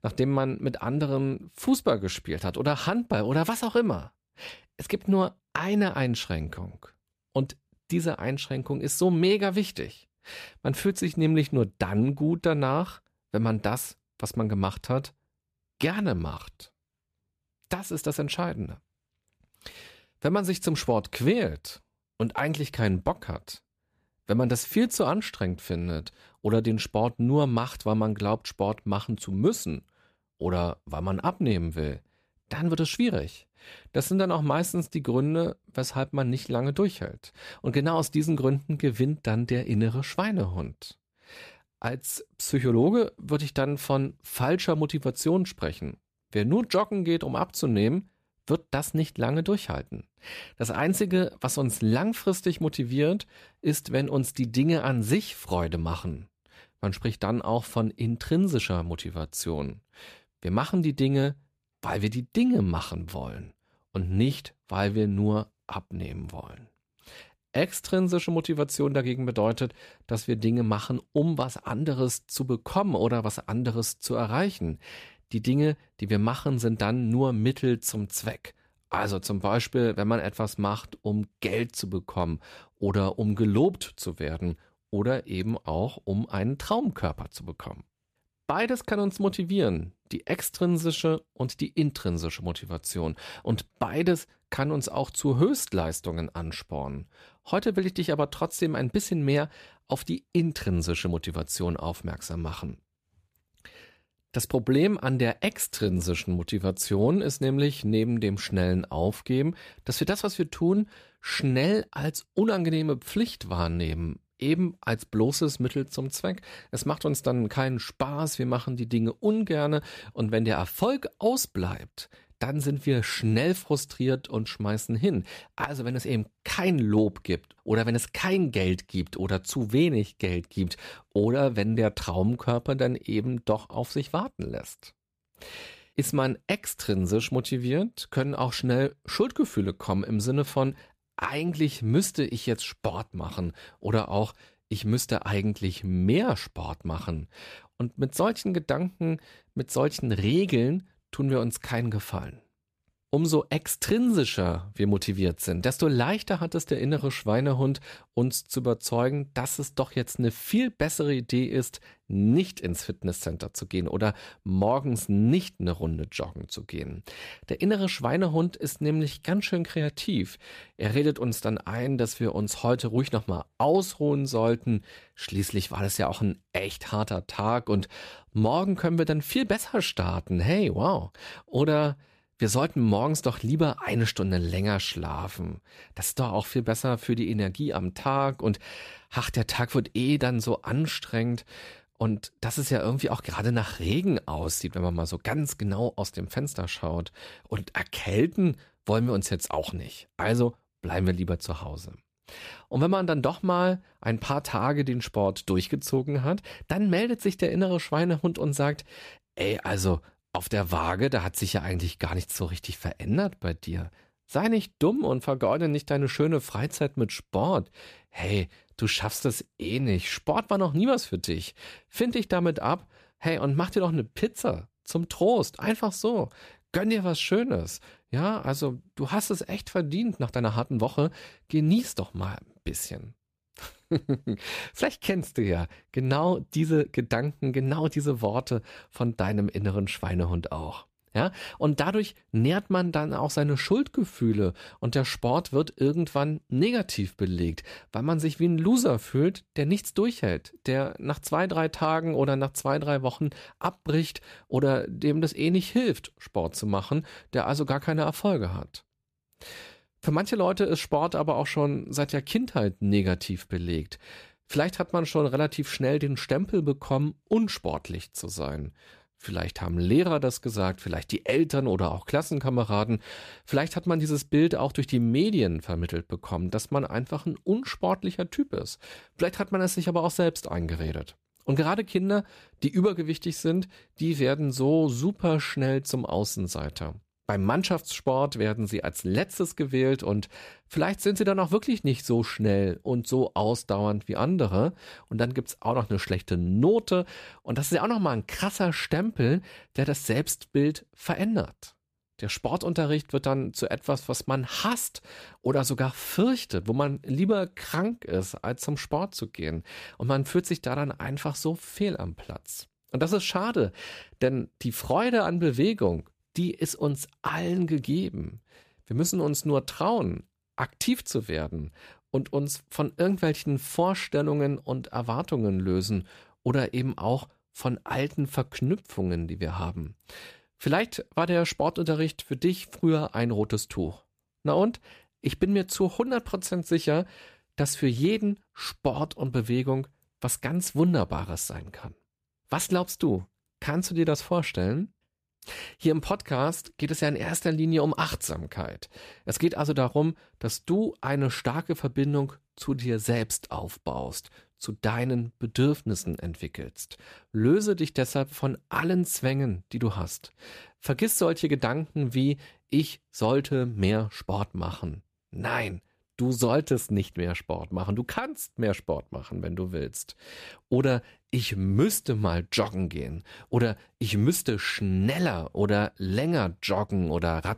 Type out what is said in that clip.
nachdem man mit anderen Fußball gespielt hat oder Handball oder was auch immer. Es gibt nur eine Einschränkung und diese Einschränkung ist so mega wichtig. Man fühlt sich nämlich nur dann gut danach, wenn man das, was man gemacht hat, gerne macht. Das ist das Entscheidende. Wenn man sich zum Sport quält und eigentlich keinen Bock hat, wenn man das viel zu anstrengend findet oder den Sport nur macht, weil man glaubt, Sport machen zu müssen oder weil man abnehmen will, dann wird es schwierig. Das sind dann auch meistens die Gründe, weshalb man nicht lange durchhält. Und genau aus diesen Gründen gewinnt dann der innere Schweinehund. Als Psychologe würde ich dann von falscher Motivation sprechen. Wer nur joggen geht, um abzunehmen, wird das nicht lange durchhalten. Das Einzige, was uns langfristig motiviert, ist, wenn uns die Dinge an sich Freude machen. Man spricht dann auch von intrinsischer Motivation. Wir machen die Dinge, weil wir die Dinge machen wollen und nicht, weil wir nur abnehmen wollen. Extrinsische Motivation dagegen bedeutet, dass wir Dinge machen, um was anderes zu bekommen oder was anderes zu erreichen. Die Dinge, die wir machen, sind dann nur Mittel zum Zweck. Also zum Beispiel, wenn man etwas macht, um Geld zu bekommen oder um gelobt zu werden oder eben auch um einen Traumkörper zu bekommen. Beides kann uns motivieren, die extrinsische und die intrinsische Motivation. Und beides kann uns auch zu Höchstleistungen anspornen. Heute will ich dich aber trotzdem ein bisschen mehr auf die intrinsische Motivation aufmerksam machen. Das Problem an der extrinsischen Motivation ist nämlich neben dem schnellen Aufgeben, dass wir das, was wir tun, schnell als unangenehme Pflicht wahrnehmen eben als bloßes Mittel zum Zweck. Es macht uns dann keinen Spaß, wir machen die Dinge ungerne und wenn der Erfolg ausbleibt, dann sind wir schnell frustriert und schmeißen hin. Also wenn es eben kein Lob gibt oder wenn es kein Geld gibt oder zu wenig Geld gibt oder wenn der Traumkörper dann eben doch auf sich warten lässt. Ist man extrinsisch motiviert, können auch schnell Schuldgefühle kommen im Sinne von eigentlich müsste ich jetzt Sport machen, oder auch ich müsste eigentlich mehr Sport machen. Und mit solchen Gedanken, mit solchen Regeln tun wir uns keinen Gefallen. Umso extrinsischer wir motiviert sind, desto leichter hat es der innere Schweinehund uns zu überzeugen, dass es doch jetzt eine viel bessere Idee ist, nicht ins Fitnesscenter zu gehen oder morgens nicht eine Runde joggen zu gehen. Der innere Schweinehund ist nämlich ganz schön kreativ. Er redet uns dann ein, dass wir uns heute ruhig noch mal ausruhen sollten. Schließlich war das ja auch ein echt harter Tag und morgen können wir dann viel besser starten. Hey, wow! Oder wir sollten morgens doch lieber eine Stunde länger schlafen. Das ist doch auch viel besser für die Energie am Tag. Und, ach, der Tag wird eh dann so anstrengend. Und das ist ja irgendwie auch gerade nach Regen aussieht, wenn man mal so ganz genau aus dem Fenster schaut. Und erkälten wollen wir uns jetzt auch nicht. Also bleiben wir lieber zu Hause. Und wenn man dann doch mal ein paar Tage den Sport durchgezogen hat, dann meldet sich der innere Schweinehund und sagt, ey, also, auf der Waage, da hat sich ja eigentlich gar nichts so richtig verändert bei dir. Sei nicht dumm und vergeude nicht deine schöne Freizeit mit Sport. Hey, du schaffst es eh nicht. Sport war noch nie was für dich. Find dich damit ab. Hey, und mach dir doch eine Pizza. Zum Trost. Einfach so. Gönn dir was Schönes. Ja, also du hast es echt verdient nach deiner harten Woche. Genieß doch mal ein bisschen. vielleicht kennst du ja genau diese gedanken genau diese worte von deinem inneren schweinehund auch ja und dadurch nährt man dann auch seine schuldgefühle und der sport wird irgendwann negativ belegt weil man sich wie ein loser fühlt der nichts durchhält der nach zwei drei tagen oder nach zwei drei wochen abbricht oder dem das eh nicht hilft sport zu machen der also gar keine erfolge hat für manche Leute ist Sport aber auch schon seit der Kindheit negativ belegt. Vielleicht hat man schon relativ schnell den Stempel bekommen, unsportlich zu sein. Vielleicht haben Lehrer das gesagt, vielleicht die Eltern oder auch Klassenkameraden. Vielleicht hat man dieses Bild auch durch die Medien vermittelt bekommen, dass man einfach ein unsportlicher Typ ist. Vielleicht hat man es sich aber auch selbst eingeredet. Und gerade Kinder, die übergewichtig sind, die werden so superschnell zum Außenseiter. Beim Mannschaftssport werden sie als letztes gewählt und vielleicht sind sie dann auch wirklich nicht so schnell und so ausdauernd wie andere. Und dann gibt es auch noch eine schlechte Note. Und das ist ja auch noch mal ein krasser Stempel, der das Selbstbild verändert. Der Sportunterricht wird dann zu etwas, was man hasst oder sogar fürchtet, wo man lieber krank ist, als zum Sport zu gehen. Und man fühlt sich da dann einfach so fehl am Platz. Und das ist schade, denn die Freude an Bewegung, die ist uns allen gegeben. Wir müssen uns nur trauen, aktiv zu werden und uns von irgendwelchen Vorstellungen und Erwartungen lösen oder eben auch von alten Verknüpfungen, die wir haben. Vielleicht war der Sportunterricht für dich früher ein rotes Tuch. Na und? Ich bin mir zu 100 Prozent sicher, dass für jeden Sport und Bewegung was ganz Wunderbares sein kann. Was glaubst du? Kannst du dir das vorstellen? Hier im Podcast geht es ja in erster Linie um Achtsamkeit. Es geht also darum, dass du eine starke Verbindung zu dir selbst aufbaust, zu deinen Bedürfnissen entwickelst. Löse dich deshalb von allen Zwängen, die du hast. Vergiss solche Gedanken wie ich sollte mehr Sport machen. Nein. Du solltest nicht mehr Sport machen. Du kannst mehr Sport machen, wenn du willst. Oder ich müsste mal joggen gehen. Oder ich müsste schneller oder länger joggen oder